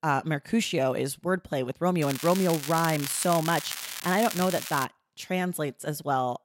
uh, Mercutio is wordplay with Romeo, and Romeo rhymes so much, and I don't know that that translates as well